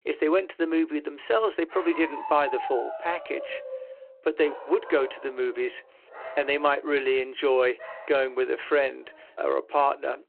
if they went to the movie themselves, they probably didn't buy the full package, but they would go to the movies and they might really enjoy going with a friend or a partner